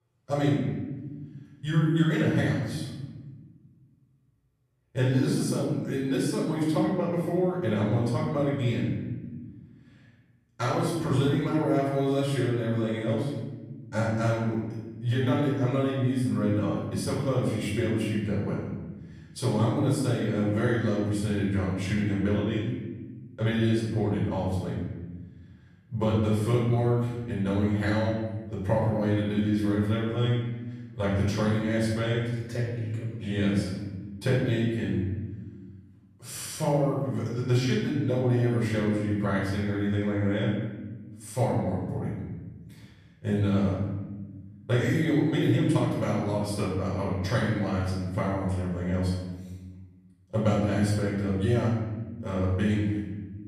i mean you're you're in a house and this is something and this is something we've talked about before and i'm going to talk about again i was presenting my rifle as i should and everything else i i you're not, I'm not even using the red dot. It's so close. You should be able to shoot that well. So I'm going to say a very low percentage on shooting ability. I mean, it is important, obviously, but the footwork and knowing how the proper way to do these ribs and everything, like the training aspect, the technique, sure, yes, yeah. technique. And far the shit that nobody ever shows you practicing or anything like that, far more important. And, uh, like you know, me and him talked about a lot of stuff about uh, training wise and firearms and everything else. About the aspect of yeah, uh, being